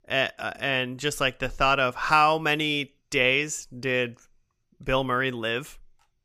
uh, and just like the thought of how many days did Bill Murray live,